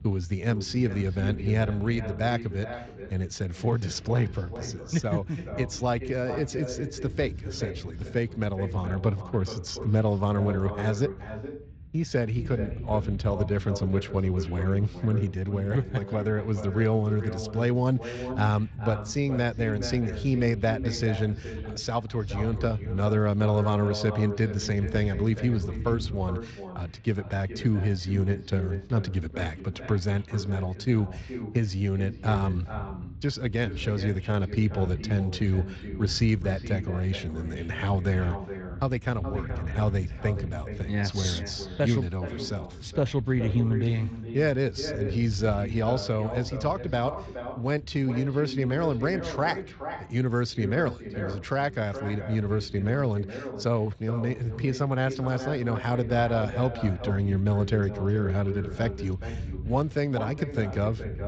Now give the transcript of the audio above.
who was the MC of the event he had him read the back of it and it said for display purposes so it's like uh, it's it's it's the fake essentially the fake medal of honor but of course it's a medal of honor winner who has it he said he couldn't often tell the difference in which one he was wearing when he did wear it, like whether it was the real one or the display one. Um, but seeing that there and seeing that he made that decision, uh, Salvatore Giunta, another uh, Medal of Honor recipient, did the same thing. I believe he was the first one uh, to give it back to his unit, to, or not to give it back, but to present his medal to his unit. Um, just, again, shows you the kind of people that tend to receive that decoration and, and how they're how they kind of work and how they think about things yeah, where it's special, unit over self special breed of human being yeah it is and he's uh he also as he talked about went to university of maryland ran track at university of maryland he was a track athlete at university of maryland so you know may, someone asked him last night you know how did that uh help you during your military career or how did it affect you one thing that i could think of